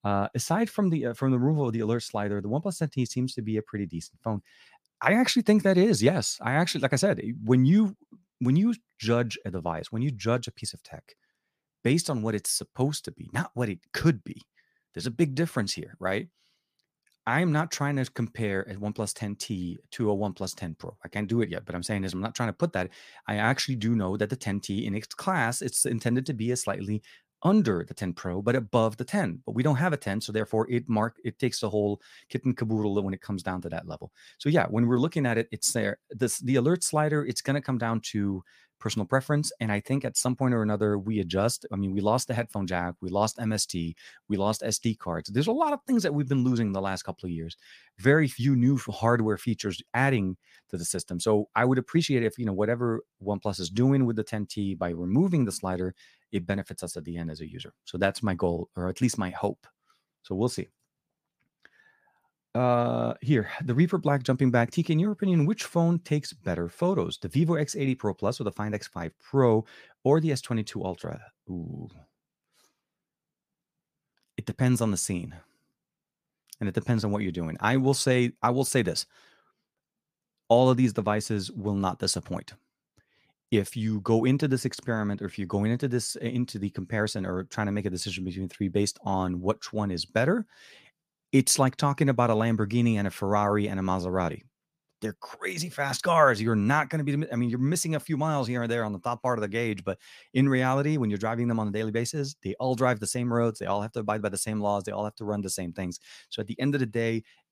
uh aside from the uh, from the removal of the alert slider the one plus 10 seems to be a pretty decent phone i actually think that is yes i actually like i said when you when you judge a device when you judge a piece of tech based on what it's supposed to be not what it could be there's a big difference here right I'm not trying to compare a OnePlus 10T to a OnePlus 10 Pro. I can't do it yet, but I'm saying is I'm not trying to put that. I actually do know that the 10T in its class, it's intended to be a slightly under the 10 Pro, but above the 10. But we don't have a 10. So therefore it mark it takes the whole kitten caboodle when it comes down to that level. So yeah, when we're looking at it, it's there. This the alert slider, it's gonna come down to Personal preference. And I think at some point or another, we adjust. I mean, we lost the headphone jack, we lost MST, we lost SD cards. There's a lot of things that we've been losing the last couple of years. Very few new hardware features adding to the system. So I would appreciate if, you know, whatever OnePlus is doing with the 10T by removing the slider, it benefits us at the end as a user. So that's my goal, or at least my hope. So we'll see. Uh, here the reaper black jumping back tiki in your opinion which phone takes better photos the vivo x80 pro plus or the find x5 pro or the s22 ultra Ooh. it depends on the scene and it depends on what you're doing i will say i will say this all of these devices will not disappoint if you go into this experiment or if you're going into this into the comparison or trying to make a decision between three based on which one is better it's like talking about a Lamborghini and a Ferrari and a Maserati. They're crazy fast cars. You're not going to be, I mean, you're missing a few miles here and there on the top part of the gauge. But in reality, when you're driving them on a daily basis, they all drive the same roads. They all have to abide by the same laws. They all have to run the same things. So at the end of the day,